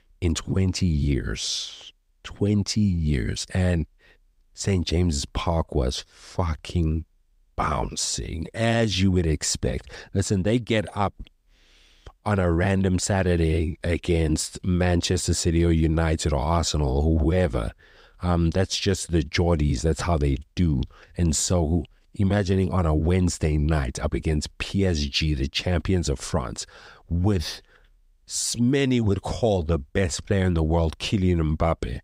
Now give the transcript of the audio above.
in 20 years. 20 years. And St. James's Park was fucking bouncing, as you would expect. Listen, they get up on a random Saturday against Manchester City or United or Arsenal or whoever. Um, That's just the Geordies. That's how they do. And so, imagining on a Wednesday night up against PSG, the champions of France, with many would call the best player in the world, Kylian Mbappe.